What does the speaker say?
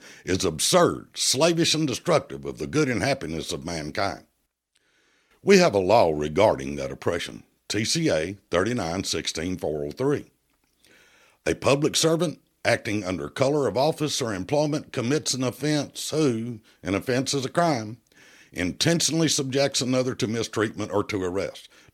is absurd, slavish, and destructive of the good and happiness of mankind. We have a law regarding that oppression, TCA 3916403. A public servant acting under color of office or employment commits an offense, who, an offense is a crime, Intentionally subjects another to mistreatment or to arrest,